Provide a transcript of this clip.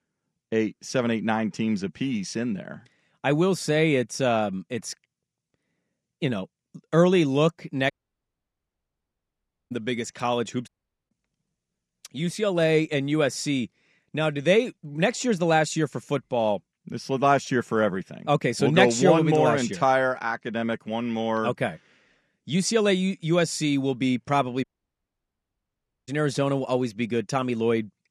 eight seven eight nine teams apiece in there i will say it's um it's you know early look next i'm the biggest college hoops but ucla and usc now do they next year's the last year for football this was last year for everything okay so we'll next go year one will be the more last year. entire academic one more okay ucla usc will be probably imagine arizona will always be good tommy lloyd